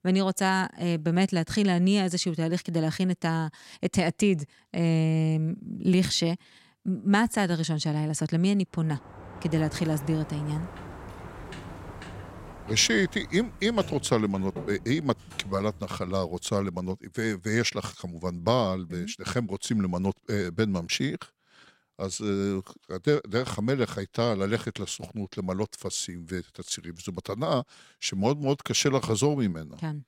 ואני רוצה באמת להתחיל להניע איזשהו תהליך כדי להכין את העתיד אה, לכש... מה הצעד הראשון שעליי לעשות? למי אני פונה כדי להתחיל להסדיר את העניין? ראשית, אם, אם את רוצה למנות, אם את כבעלת נחלה רוצה למנות, ו, ויש לך כמובן בעל, ושניכם רוצים למנות בן ממשיך, אז דרך המלך הייתה ללכת לסוכנות, למלא טפסים ותצהירים. וזו מתנה שמאוד מאוד קשה לחזור ממנה. כן.